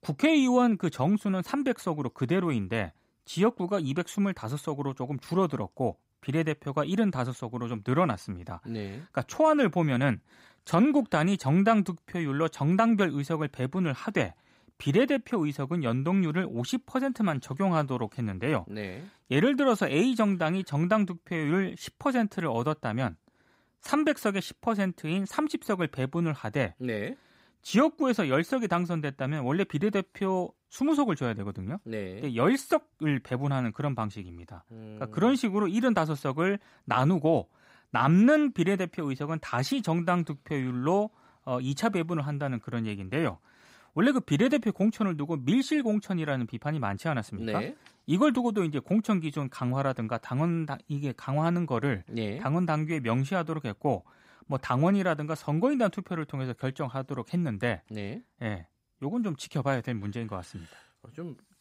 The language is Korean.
국회의원 그 정수는 300석으로 그대로인데 지역구가 225석으로 조금 줄어들었고 비례대표가 7 5석으로좀 늘어났습니다. 네. 그러니까 초안을 보면은 전국 단위 정당 득표율로 정당별 의석을 배분을 하되 비례대표 의석은 연동률을 50%만 적용하도록 했는데요. 네. 예를 들어서 A 정당이 정당 득표율 10%를 얻었다면 300석의 10%인 30석을 배분을 하되 네. 지역구에서 10석이 당선됐다면 원래 비례대표 20석을 줘야 되거든요. 네. 근데 10석을 배분하는 그런 방식입니다. 음. 그러니까 그런 식으로 75석을 나누고 남는 비례대표 의석은 다시 정당 득표율로 2차 배분을 한다는 그런 얘긴데요 원래 그 비례대표 공천을 두고 밀실 공천이라는 비판이 많지 않았습니까? 네. 이걸 두고도 이제 공천 기준 강화라든가 당원 이게 강화하는 거를 네. 당원 당규에 명시하도록 했고 뭐 당원이라든가 선거인단 투표를 통해서 결정하도록 했는데, 네. 예, 이건 좀 지켜봐야 될 문제인 것 같습니다. 좀